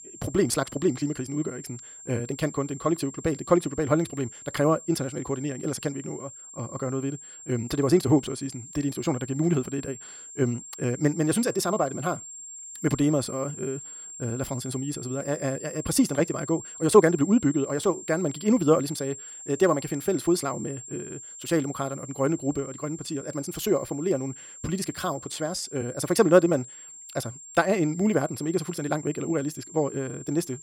problem slags problem klimakrisen udgør ikke, sådan, øh, den kan kun det er en kollektiv globalt det er kollektiv global holdningsproblem der kræver international koordinering ellers så kan vi ikke nu og at, at, at gøre noget ved det øh, så det er vores eneste håb så at sige sådan, det er de institutioner der giver mulighed for det i dag øh, øh, men men jeg synes at det samarbejde man har med Podemos og øh, La France en og så videre er, er, er, er præcis den rigtige vej at gå og jeg så gerne det blev udbygget og jeg så gerne man gik endnu videre og ligesom sagde øh, der hvor man kan finde fælles fodslag med øh, Socialdemokraterne og den grønne gruppe og de grønne partier at man sådan forsøger at formulere nogle politiske krav på tværs øh, altså for eksempel noget af det man altså der er en mulig verden som ikke er så fuldstændig langt væk eller urealistisk hvor øh, den næste